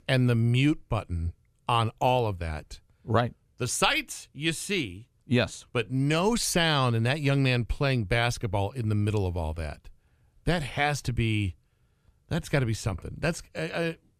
and the mute button on all of that. Right. The sights you see, yes, but no sound, and that young man playing basketball in the middle of all that. That has to be. That's got to be something. That's, uh,